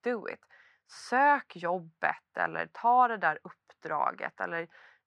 do it! Sök jobbet eller ta det där uppdraget. Eller